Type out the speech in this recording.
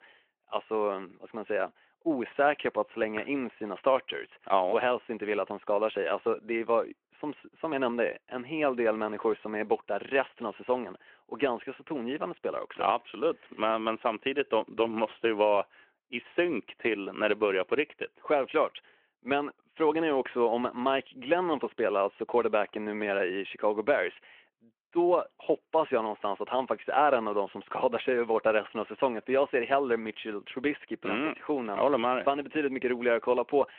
Alltså, vad ska man säga, osäkra på att slänga in sina starters ja. och helst inte vilja att de skadar sig. Alltså, det var, som, som jag nämnde, en hel del människor som är borta resten av säsongen och ganska så tongivande spelare också. Ja, absolut, men, men samtidigt, de, de måste ju vara i synk till när det börjar på riktigt. Självklart, men frågan är ju också om Mike Glennon får spela, alltså quarterbacken numera i Chicago Bears, då hoppas jag någonstans att han faktiskt är en av de som skadar sig över vårt borta resten av säsongen, för jag ser hellre Mitchell Trubisky på mm. den positionen. Jag med dig. För han är betydligt mycket roligare att kolla på,